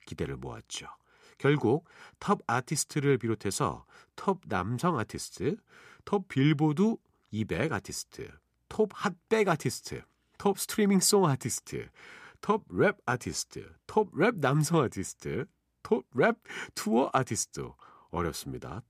기대를 모았죠. 결국, 톱 아티스트를 비롯해서 톱 남성 아티스트, 톱 빌보드 200 아티스트, 톱 핫백 아티스트, 톱 스트리밍 송 아티스트, 톱랩 아티스트, 톱랩 남성 아티스트, 톱랩 투어 아티스트, 어렵습니다.